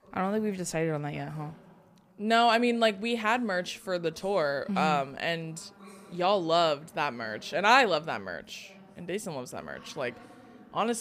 i don't think we've decided on that yet huh no i mean like we had merch for the tour mm-hmm. um and y'all loved that merch and i love that merch and dayson loves that merch like